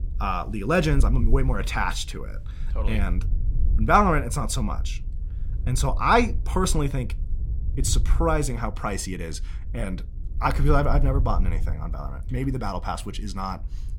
uh League of Legends, I'm way more attached to it. Totally. And in Valorant, it's not so much. And so I personally think it's surprising how pricey it is. And I could, be, I've, I've never bought anything on Valorant. Maybe the Battle Pass, which is not